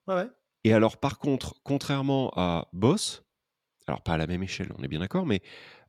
Ah ouais. Et alors par contre, contrairement à Boss, alors pas à la même échelle, on est bien d'accord, mais